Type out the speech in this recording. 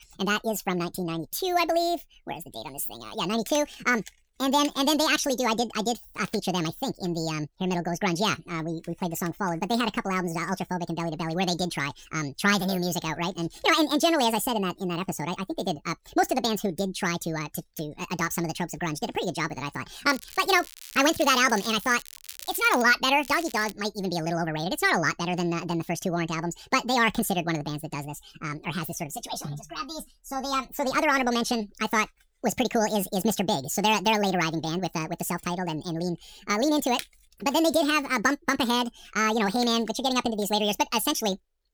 and that is from 1992 i believe where is the date on this thing uh, yeah 92 um, and then and then they actually do i did i did uh, feature them I think in the um Hair Metal Goes Grunge yeah uh, we we played the song followed but they had a couple albums uh, Ultraphobic and Belly to Belly where they did try um try the new music out right and you know and and generally as I said in that in that episode I I think they did uh most of the bands who did try to uh to to adopt some of the tropes of grunge did a pretty good job with it I thought um but you know I went through that album and I thought it's not a lot better. Dog Eat Dog might even be a little overrated. It's not a lot better than uh, than the first two Warrant albums, but they are considered one of the bands that does this um, or has this sort of situation. Let me just grab these. So the um, so the other honorable mention I thought was pretty cool is is Mr. Big. So they're a, they're a late arriving band with uh, with the self titled and and lean uh, lean into it. But then they did have a bump, bump ahead, uh, you know. Hey, man, but you're getting up into these later years. But essentially,